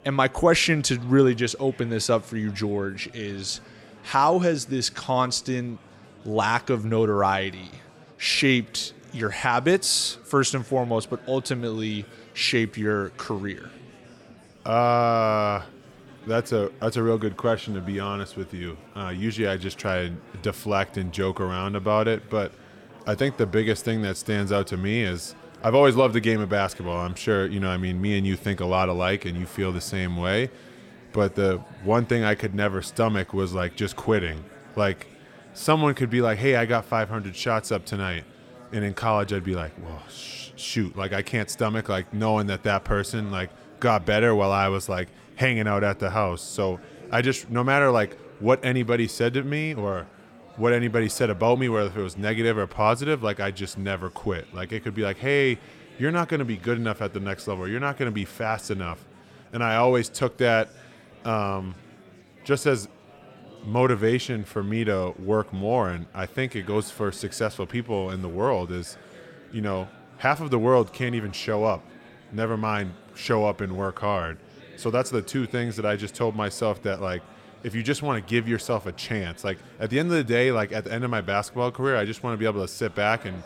and my question to really just open this up for you George is how has this constant lack of notoriety shaped your habits first and foremost but ultimately shaped your career uh that's a that's a real good question. To be honest with you, uh, usually I just try to deflect and joke around about it. But I think the biggest thing that stands out to me is I've always loved the game of basketball. I'm sure you know. I mean, me and you think a lot alike, and you feel the same way. But the one thing I could never stomach was like just quitting. Like someone could be like, "Hey, I got 500 shots up tonight." and in college i'd be like well sh- shoot like i can't stomach like knowing that that person like got better while i was like hanging out at the house so i just no matter like what anybody said to me or what anybody said about me whether if it was negative or positive like i just never quit like it could be like hey you're not going to be good enough at the next level you're not going to be fast enough and i always took that um, just as motivation for me to work more and i think it goes for successful people in the world is you know half of the world can't even show up never mind show up and work hard so that's the two things that i just told myself that like if you just want to give yourself a chance like at the end of the day like at the end of my basketball career i just want to be able to sit back and